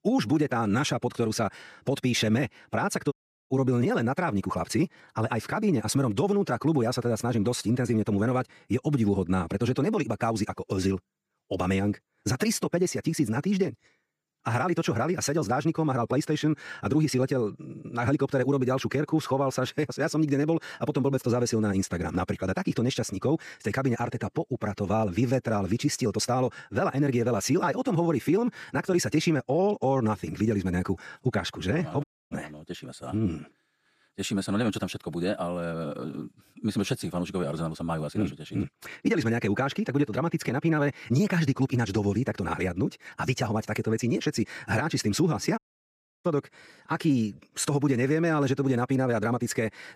už bude tá naša, pod ktorú sa podpíšeme, práca, ktorú urobil nielen na Trávniku, chlapci, ale aj v kabíne a smerom dovnútra klubu, ja sa teda snažím dosť intenzívne tomu venovať, je obdivuhodná, pretože to neboli iba kauzy ako OZIL Obameyang za 350 tisíc na týždeň a hrali to, čo hrali a sedel s dážnikom a hral Playstation a druhý si letel na helikoptere urobiť ďalšiu kerku schoval sa, že ja som nikde nebol a potom bolbec to zavesil na Instagram napríklad. A takýchto nešťastníkov z tej kabine Arteta poupratoval, vyvetral, vyčistil to stálo veľa energie, veľa síl a aj o tom hovorí film na ktorý sa tešíme All or Nothing videli sme nejakú ukážku že? Obdivuhodné no, no, no, no, no, tešíme sa hmm. Tešíme sa, no neviem, čo tam všetko bude, ale myslím, že všetci fanúšikovia arzenálu sa majú asi mm. na čo tešiť. Mm. Videli sme nejaké ukážky, tak bude to dramatické, napínavé. Nie každý klub ináč dovolí takto nahliadnúť a vyťahovať takéto veci. Nie všetci hráči s tým súhlasia, výsledok. Aký z toho bude, nevieme, ale že to bude napínavé a dramatické,